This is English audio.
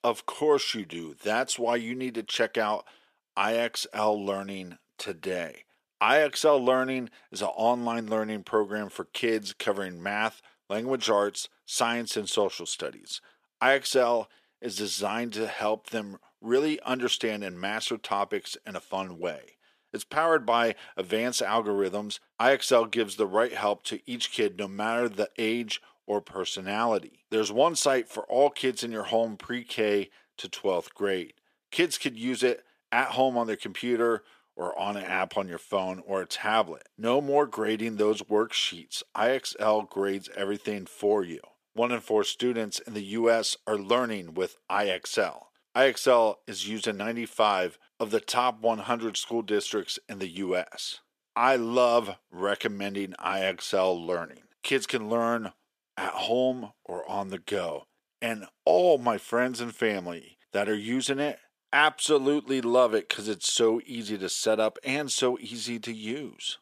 Of course you do. That's why you need to check out IXL Learning today. IXL Learning is an online learning program for kids covering math, language arts, science, and social studies. IXL is designed to help them really understand and master topics in a fun way. It's powered by advanced algorithms. iXL gives the right help to each kid no matter the age or personality. There's one site for all kids in your home pre K to 12th grade. Kids could use it at home on their computer or on an app on your phone or a tablet. No more grading those worksheets. iXL grades everything for you. One in four students in the US are learning with iXL. iXL is used in 95. Of the top 100 school districts in the US. I love recommending IXL learning. Kids can learn at home or on the go. And all my friends and family that are using it absolutely love it because it's so easy to set up and so easy to use.